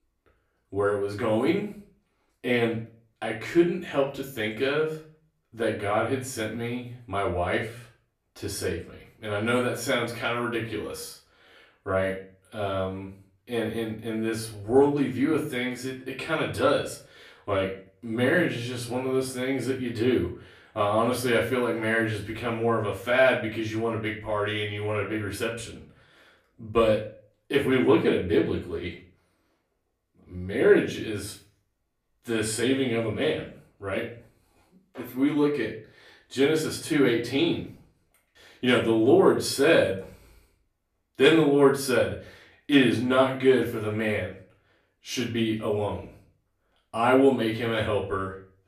where it was going and i couldn't help to think of that god had sent me my wife to save me and i know that sounds kind of ridiculous right um and in in this worldly view of things it, it kind of does like marriage is just one of those things that you do uh, honestly i feel like marriage has become more of a fad because you want a big party and you want a big reception but if we look at it biblically marriage is the saving of a man right if we look at Genesis 2 18, you know, the Lord said, then the Lord said, It is not good for the man should be alone. I will make him a helper